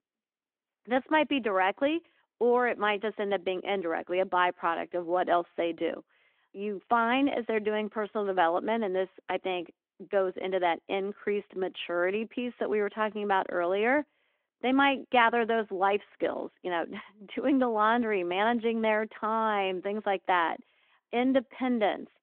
This might be directly. Or it might just end up being indirectly a byproduct of what else they do. You find as they're doing personal development, and this I think goes into that increased maturity piece that we were talking about earlier, they might gather those life skills, you know, doing the laundry, managing their time, things like that, independence,